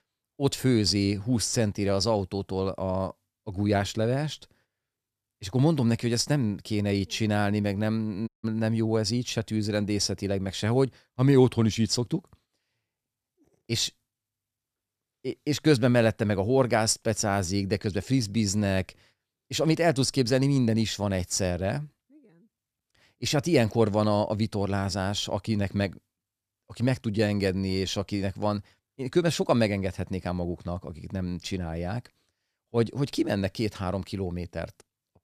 ott főzi 20 centire az autótól a, a gulyáslevest, és akkor mondom neki, hogy ezt nem kéne így csinálni, meg nem, nem, nem jó ez így, se tűzrendészetileg, meg sehogy, ha mi otthon is így szoktuk. És, és közben mellette meg a horgász pecázik, de közben frisbiznek, és amit el tudsz képzelni, minden is van egyszerre. És hát ilyenkor van a, a, vitorlázás, akinek meg, aki meg tudja engedni, és akinek van, én különben sokan megengedhetnék ám maguknak, akik nem csinálják, hogy, hogy kimennek két-három kilométert a